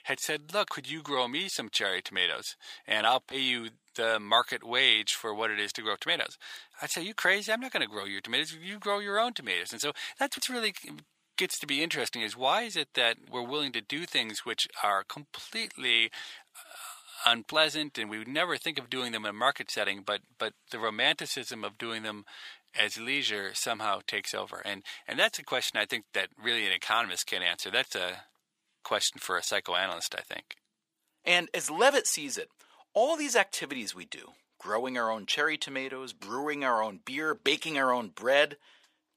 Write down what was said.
had said, look, could you grow me some cherry tomatoes and I'll pay you the market wage for what it is to grow tomatoes? I'd say, you crazy? I'm not going to grow your tomatoes. You grow your own tomatoes. And so that's what really gets to be interesting is why is it that we're willing to do things which are completely unpleasant and we would never think of doing them in a market setting, but but the romanticism of doing them as leisure somehow takes over. And and that's a question I think that really an economist can answer. That's a question for a psychoanalyst, I think. And as Levitt sees it, all these activities we do, growing our own cherry tomatoes, brewing our own beer, baking our own bread,